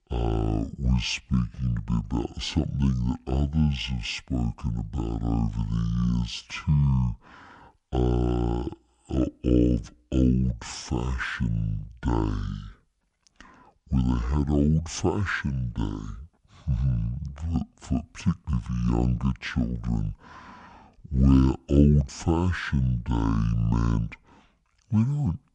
uh, was speaking to me about something that others have spoken about over the years, too, uh, of old fashioned day, where they had old fashioned day, for, for, particularly for younger children, where old fashioned day meant we don't